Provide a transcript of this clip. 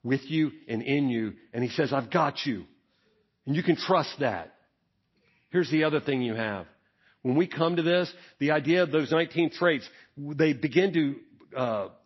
with you and in you. And he says, I've got you. And you can trust that. Here's the other thing you have. When we come to this, the idea of those 19 traits, they begin to